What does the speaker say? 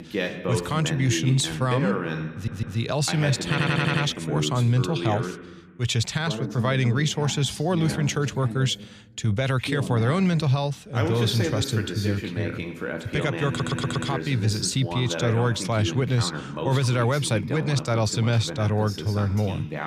with contributions from the LCMS Task Force on Mental Health, which is tasked with providing resources for Lutheran church workers to better care for their own mental health and those entrusted to their care. To pick up your copy, visit cph.org/witness or visit our website witness.lcms.org to learn more.